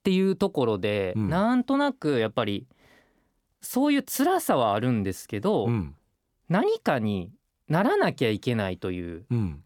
ていうところで、うんうん、なんとなくやっぱりそういう辛さはあるんですけど、うん、何かにならなきゃいけないという、うん